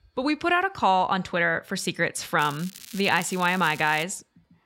But we put out a call on Twitter for secrets from the ICYMI guys.